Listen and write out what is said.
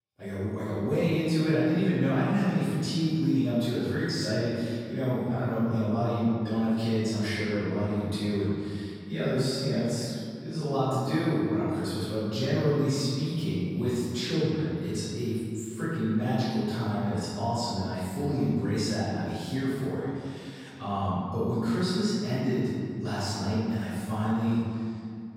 I got, I got way into it. I didn't even know. I didn't have any fatigue leading up to it. I was very excited. You know, I don't know, you know, a lot of you don't have kids, I'm sure, but a lot of you do. And yeah, you know, there's you know it's there's a lot to do around Christmas, but generally speaking, with children, it's a freaking magical time, and it's awesome, and I fully embrace that, and I'm here for it. Um, but when Christmas ended last night, and I finally